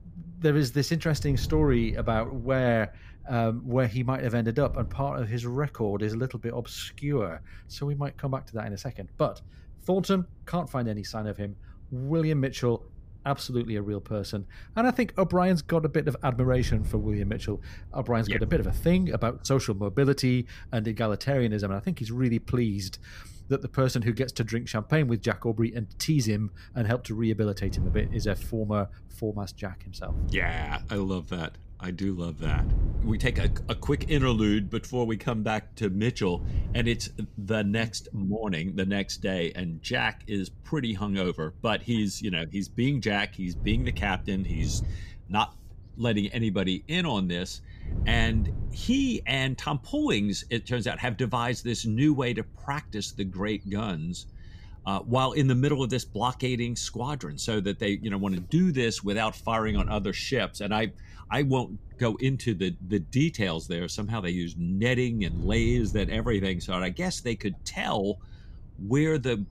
there is this interesting story about where um, where he might have ended up and part of his record is a little bit obscure so we might come back to that in a second but Thornton can't find any sign of him William Mitchell absolutely a real person and i think o'brien's got a bit of admiration for william mitchell o'brien's yep. got a bit of a thing about social mobility and egalitarianism and i think he's really pleased that the person who gets to drink champagne with jack aubrey and tease him and help to rehabilitate him a bit is a former foremost jack himself yeah i love that i do love that we take a a quick interlude before we come back to Mitchell. And it's the next morning, the next day, and Jack is pretty hungover. But he's, you know, he's being Jack, he's being the captain, he's not letting anybody in on this. And he and Tom Pullings, it turns out, have devised this new way to practice the great guns. Uh, while in the middle of this blockading squadron, so that they, you know, want to do this without firing on other ships, and I, I won't go into the the details there. Somehow they use netting and lathes and everything, so and I guess they could tell where the